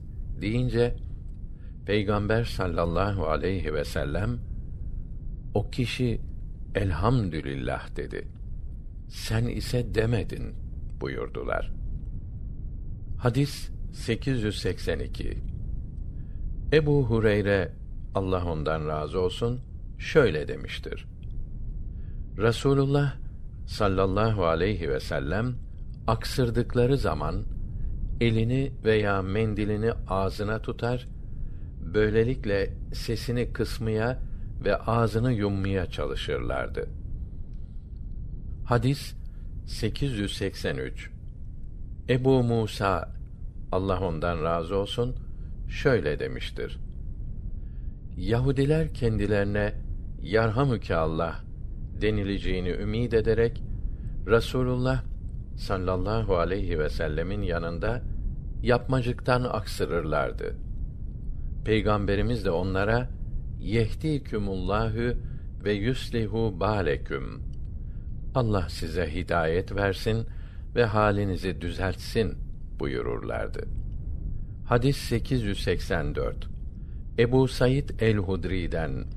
Deyince, Peygamber sallallahu aleyhi ve sellem, o kişi elhamdülillah dedi. Sen ise demedin buyurdular. Hadis 882 Ebu Hureyre Allah ondan razı olsun, şöyle demiştir. Rasulullah sallallahu aleyhi ve sellem, aksırdıkları zaman, elini veya mendilini ağzına tutar, böylelikle sesini kısmaya ve ağzını yummaya çalışırlardı. Hadis 883 Ebu Musa, Allah ondan razı olsun, şöyle demiştir. Yahudiler kendilerine yarhamüke Allah denileceğini ümid ederek Rasulullah sallallahu aleyhi ve sellemin yanında yapmacıktan aksırırlardı. Peygamberimiz de onlara yehdi kümullahü ve yüslihu baleküm. Allah size hidayet versin ve halinizi düzeltsin buyururlardı. Hadis 884. Ebu Said el-Hudri'den,